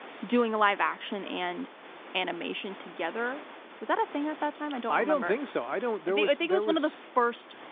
doing live action and animation together was that a thing at that time? I don't I remember. don't think so. I don't there I think, was, I think there it was, was one of the first